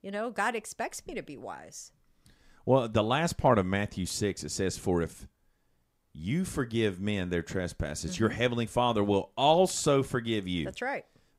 You know, God expects me to be wise. Well, the last part of Matthew 6, it says, For if you forgive men their trespasses, mm-hmm. your heavenly Father will also forgive you. That's right.